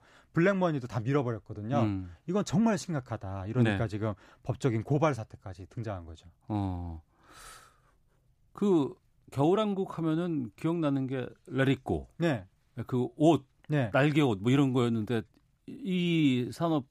블랙머니도 다 밀어 버렸거든요. 음. 이건 정말 심각하다. 이러니까 네. 지금 법적인 고발 사태까지 등장한 거죠. 어. 그 겨울왕국 하면은 기억나는 게 레리고. 네. 그 옷, 네. 날개옷 뭐 이런 거였는데 이